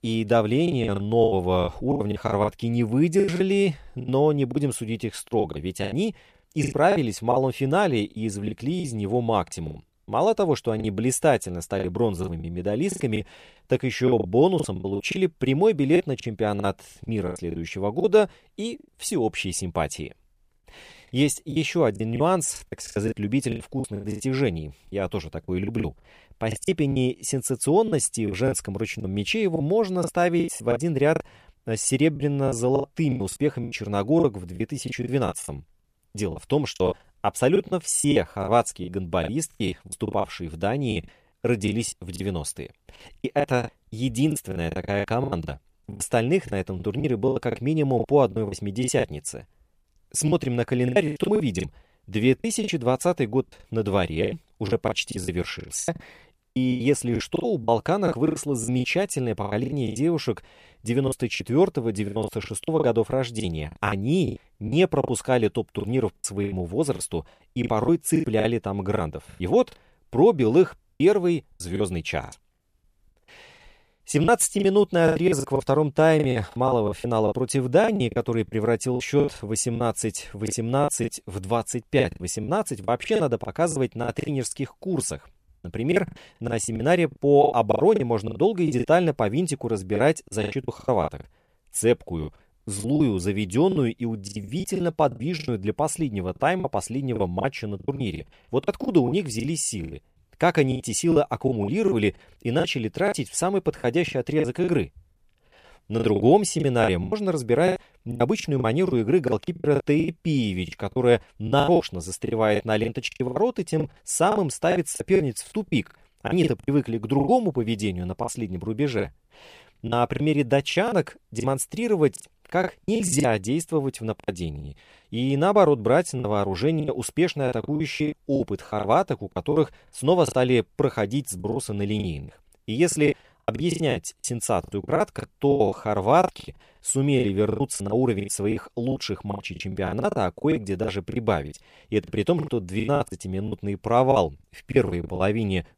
и давление нового уровня хорватки не выдержали, но не будем судить их строго, ведь они исправились в малом финале и извлекли из него максимум. Мало того, что они блистательно стали бронзовыми медалистками, так еще бонусом получили прямой билет на чемпионат мира следующего года и всеобщие симпатии. Есть еще один нюанс, так сказать, любителям вкусных достижений. Я тоже такое люблю. По степени сенсационности в женском ручном мече его можно ставить в один ряд серебряно-золотыми успехами черногорок в 2012 Дело в том, что абсолютно все хорватские гонбалистки, выступавшие в Дании, родились в 90-е. И это единственная такая команда. В остальных на этом турнире было как минимум по одной восьмидесятнице. Смотрим на календаре, что мы видим. 2020 год на дворе уже почти завершился. И если что, у балканок выросло замечательное поколение девушек 94-96 годов рождения. Они не пропускали топ-турниров по своему возрасту и порой цепляли там грандов. И вот пробил их первый звездный час. 17-минутный отрезок во втором тайме малого финала против Дании, который превратил счет 18-18 в 25-18, вообще надо показывать на тренерских курсах. Например, на семинаре по обороне можно долго и детально по винтику разбирать защиту хорваток. Цепкую, злую, заведенную и удивительно подвижную для последнего тайма последнего матча на турнире. Вот откуда у них взялись силы? Как они эти силы аккумулировали и начали тратить в самый подходящий отрезок игры? На другом семинаре можно разбирать необычную манеру игры голкипера Таепиевич, которая нарочно застревает на ленточке ворот и тем самым ставит соперниц в тупик. Они-то привыкли к другому поведению на последнем рубеже. На примере датчанок демонстрировать, как нельзя действовать в нападении. И наоборот, брать на вооружение успешный атакующий опыт хорваток, у которых снова стали проходить сбросы на линейных. И если объяснять сенсацию кратко, то хорватки сумели вернуться на уровень своих лучших матчей чемпионата, а кое-где даже прибавить. И это при том, что 12-минутный провал в первой половине